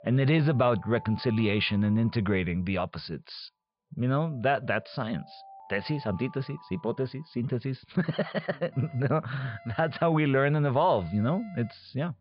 And it is about reconciliation and integrating the opposites. You know, that, that's science. Thesis, antithesis, hypothesis, synthesis. no, that's how we learn and evolve, you know? It's, yeah.